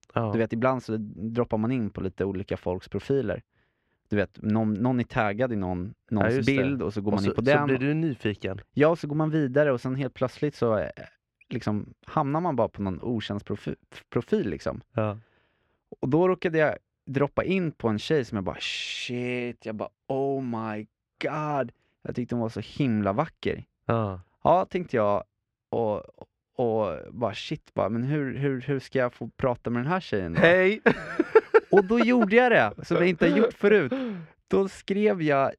Ja. Du vet ibland så droppar man in på lite olika folks profiler. Du vet, någon, någon är taggad i någon, någons ja, bild och så går och man in på så den. Så blir du nyfiken? Ja, och så går man vidare och sen helt plötsligt så Liksom, hamnar man bara på någon okänd profil. Liksom. Ja. Och då råkade jag droppa in på en tjej som jag bara shit jag bara oh my god, jag tyckte hon var så himla vacker. Ja, ja tänkte jag, och, och bara shit, bara, Men hur, hur, hur ska jag få prata med den här tjejen? Hej! Och då gjorde jag det, som jag inte gjort förut. Då skrev jag